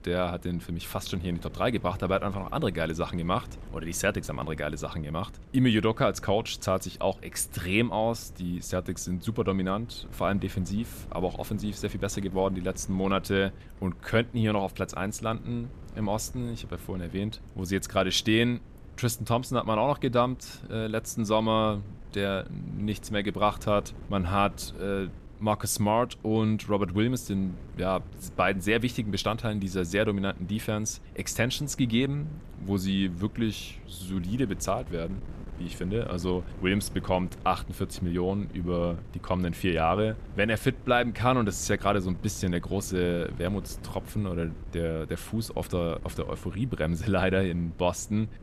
der hat den für mich fast schon hier in die Top 3 gebracht, aber hat einfach noch andere geile Sachen gemacht oder die Celtics haben andere geile Sachen gemacht. Ime Udoka als Coach zahlt sich auch extrem aus. Die Celtics sind super dominant, vor allem defensiv, aber auch offensiv sehr viel besser geworden die letzten Monate und könnten hier noch auf Platz 1 landen im Osten, ich habe ja vorhin erwähnt, wo sie jetzt gerade stehen. Tristan Thompson hat man auch noch gedummt äh, letzten Sommer, der nichts mehr gebracht hat. Man hat äh, Marcus Smart und Robert Williams, den ja, beiden sehr wichtigen Bestandteilen dieser sehr dominanten Defense, Extensions gegeben, wo sie wirklich solide bezahlt werden. Wie ich finde. Also, Williams bekommt 48 Millionen über die kommenden vier Jahre. Wenn er fit bleiben kann, und das ist ja gerade so ein bisschen der große Wermutstropfen oder der, der Fuß auf der, auf der Euphoriebremse leider in Boston,